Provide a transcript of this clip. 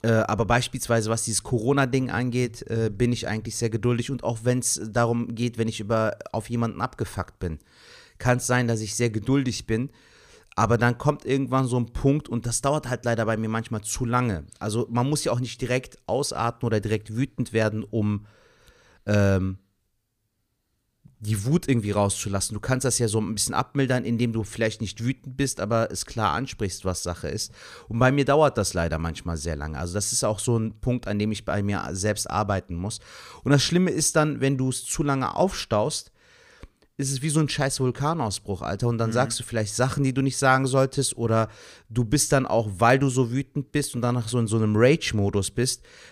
Äh, aber beispielsweise, was dieses Corona-Ding angeht, äh, bin ich eigentlich sehr geduldig. Und auch wenn es darum geht, wenn ich über auf jemanden abgefuckt bin, kann es sein, dass ich sehr geduldig bin. Aber dann kommt irgendwann so ein Punkt und das dauert halt leider bei mir manchmal zu lange. Also man muss ja auch nicht direkt ausatmen oder direkt wütend werden, um. Ähm, die Wut irgendwie rauszulassen. Du kannst das ja so ein bisschen abmildern, indem du vielleicht nicht wütend bist, aber es klar ansprichst, was Sache ist. Und bei mir dauert das leider manchmal sehr lange. Also, das ist auch so ein Punkt, an dem ich bei mir selbst arbeiten muss. Und das Schlimme ist dann, wenn du es zu lange aufstaust, ist es wie so ein scheiß Vulkanausbruch, Alter. Und dann mhm. sagst du vielleicht Sachen, die du nicht sagen solltest. Oder du bist dann auch, weil du so wütend bist und danach so in so einem Rage-Modus bist,